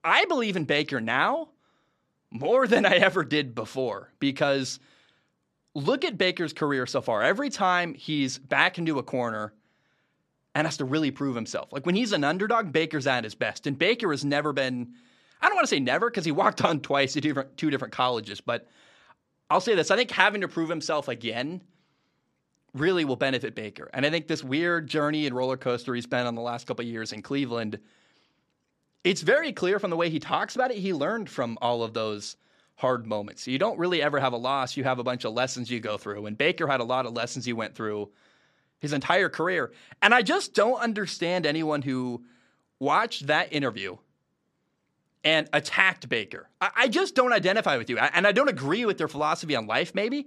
I believe in Baker now more than I ever did before, because look at Baker's career so far. every time he's back into a corner and has to really prove himself. like when he's an underdog, Baker's at his best. and Baker has never been, I don't want to say never because he walked on twice at two different colleges. but I'll say this. I think having to prove himself again. Really will benefit Baker, and I think this weird journey and roller coaster he's been on the last couple of years in Cleveland. It's very clear from the way he talks about it. He learned from all of those hard moments. You don't really ever have a loss. You have a bunch of lessons you go through. And Baker had a lot of lessons he went through his entire career. And I just don't understand anyone who watched that interview and attacked Baker. I just don't identify with you, and I don't agree with their philosophy on life. Maybe.